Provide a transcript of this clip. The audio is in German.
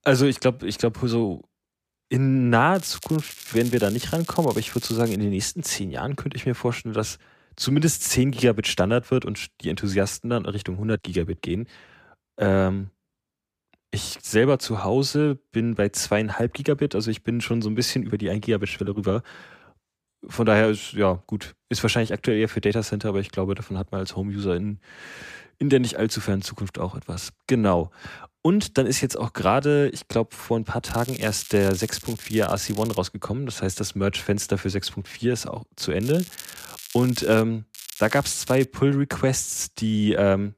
also ich glaube, ich glaube, so in naher Zukunft werden wir da nicht reinkommen, aber ich würde so sagen, in den nächsten zehn Jahren könnte ich mir vorstellen, dass zumindest 10 Gigabit Standard wird und die Enthusiasten dann in Richtung 100 Gigabit gehen. Ähm ich selber zu Hause bin bei zweieinhalb Gigabit, also ich bin schon so ein bisschen über die 1 Gigabit-Schwelle rüber. Von daher ist, ja, gut. Ist wahrscheinlich aktuell eher für Datacenter, aber ich glaube davon hat man als Home-User in, in der nicht allzu fernen Zukunft auch etwas. Genau. Und dann ist jetzt auch gerade, ich glaube, vor ein paar Tagen erst der 6.4 RC1 rausgekommen. Das heißt, das Merge-Fenster für 6.4 ist auch zu Ende. Und ähm, da gab es zwei Pull Requests, die